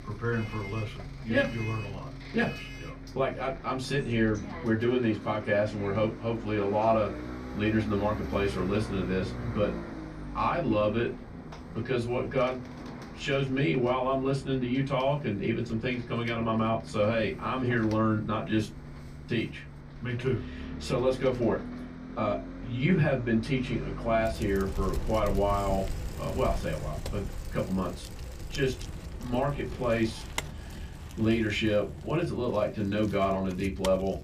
preparing for a lesson. You, yeah. You learn a lot. Yeah. Yes. Yeah. Like I, I'm sitting here, we're doing these podcasts, and we're hope hopefully a lot of leaders in the marketplace are listening to this, mm-hmm. but I love it because what God, Shows me while I'm listening to you talk and even some things coming out of my mouth. So, hey, I'm here to learn, not just teach. Me too. So, let's go for it. Uh, you have been teaching a class here for quite a while. Uh, well, I say a while, a couple months, just marketplace leadership. What does it look like to know God on a deep level?